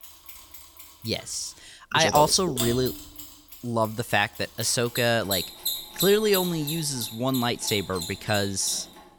Yes. I, I also cool. really love the fact that Ahsoka, like, clearly only uses one lightsaber because